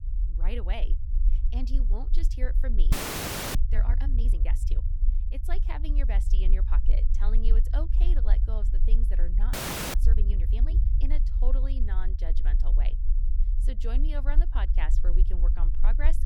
right away. And you won't just hear it from me, there are amazing guests too. It's like having your bestie in your pocket telling you it's okay to let go of the things that are not serving you and your family in a totally non judgmental way. So, join me over on the podcast where we can work on progress